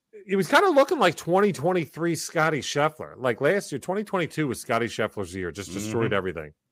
he was kind of looking like 2023 Scotty Scheffler. Like last year, 2022 was Scotty Scheffler's year, just destroyed mm-hmm. everything.